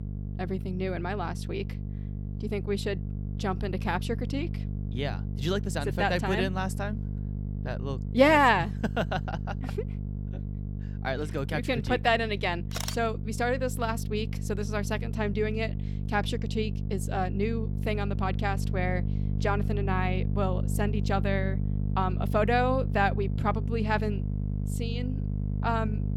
everything new in my last week. Do you think we should jump into capture critique? Yeah. Did you like the sound effect I time? put in last time? That little Yeah. All right, let's go capture critique. We can critique. put that in again. So we started this last week, so this is our second time doing it. Capture critique is a new thing on the podcast where Jonathan and I will send each other um, a photo that we probably haven't seen um